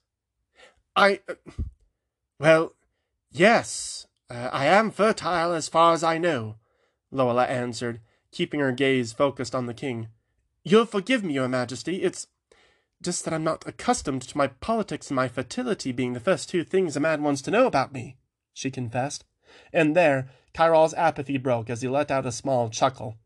"i uh, well, yes, uh, i am fertile as far as i know," lola answered keeping her gaze focused on the king. You'll forgive me, Your Majesty, it's just that I'm not accustomed to my politics and my fertility being the first two things a man wants to know about me, she confessed. And there, Kyral's apathy broke as he let out a small chuckle.